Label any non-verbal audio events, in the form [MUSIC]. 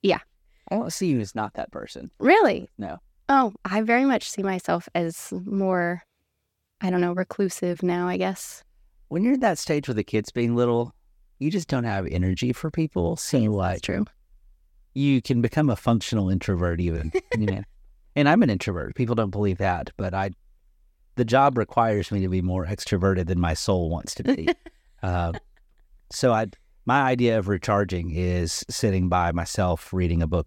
yeah. I don't see you as not that person. Really? No. Oh, I very much see myself as more, I don't know, reclusive now, I guess. When you're at that stage with the kids being little, you just don't have energy for people. Yes, so, that's like, true. you can become a functional introvert even. [LAUGHS] you know. And I'm an introvert. People don't believe that, but I, the job requires me to be more extroverted than my soul wants to be. [LAUGHS] uh, so I, I'd, my idea of recharging is sitting by myself reading a